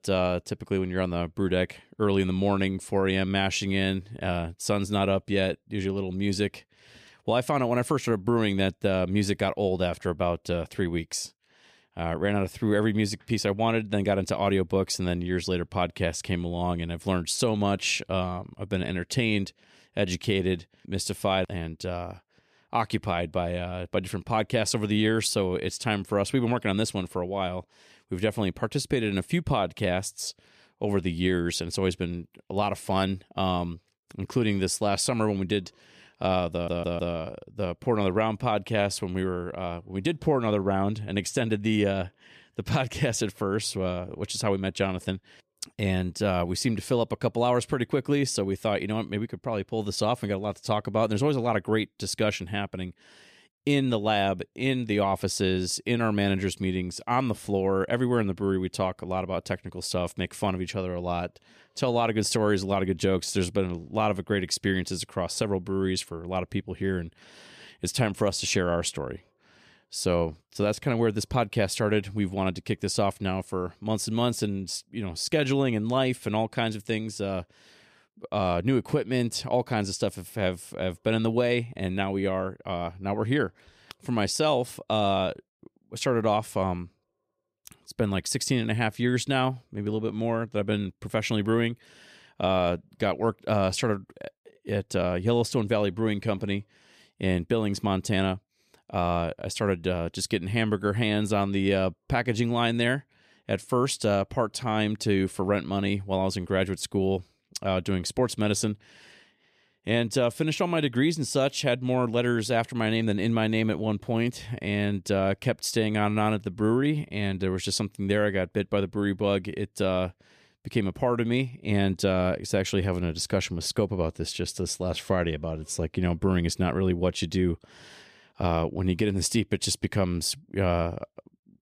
uh, typically when you're on the brew deck early in the morning 4am mashing in uh, sun's not up yet usually a little music well i found out when i first started brewing that uh, music got old after about uh, three weeks uh, ran out of through every music piece i wanted then got into audiobooks and then years later podcasts came along and i've learned so much um, i've been entertained educated mystified and uh, occupied by, uh, by different podcasts over the years so it's time for us we've been working on this one for a while we've definitely participated in a few podcasts over the years and it's always been a lot of fun um, including this last summer when we did uh the the pour another round podcast when we were when uh, we did pour another round and extended the uh the podcast at first, uh, which is how we met Jonathan. And uh we seemed to fill up a couple hours pretty quickly, so we thought, you know what, maybe we could probably pull this off. We got a lot to talk about. And there's always a lot of great discussion happening in the lab in the offices in our managers meetings on the floor everywhere in the brewery we talk a lot about technical stuff make fun of each other a lot tell a lot of good stories a lot of good jokes there's been a lot of great experiences across several breweries for a lot of people here and it's time for us to share our story so so that's kind of where this podcast started we've wanted to kick this off now for months and months and you know scheduling and life and all kinds of things uh uh, new equipment all kinds of stuff have, have, have been in the way and now we are uh, now we're here for myself uh, I started off um, it's been like 16 and a half years now maybe a little bit more that i've been professionally brewing uh, got work uh, started at uh, yellowstone valley brewing company in billings montana uh, i started uh, just getting hamburger hands on the uh, packaging line there at first uh, part-time to for rent money while i was in graduate school uh, doing sports medicine and uh, finished all my degrees and such had more letters after my name than in my name at one point and uh, kept staying on and on at the brewery and there was just something there i got bit by the brewery bug it uh, became a part of me and uh, it's actually having a discussion with scope about this just this last friday about it. it's like you know brewing is not really what you do uh, when you get in the steep it just becomes